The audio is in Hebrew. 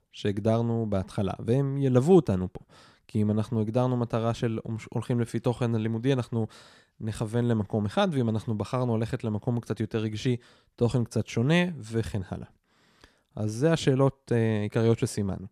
שהגדרנו בהתחלה, והן ילוו אותנו פה. כי אם אנחנו הגדרנו מטרה של הולכים לפי תוכן הלימודי, אנחנו נכוון למקום אחד, ואם אנחנו בחרנו ללכת למקום קצת יותר רגשי, תוכן קצת שונה, וכן הלאה. אז זה השאלות העיקריות שסימנו.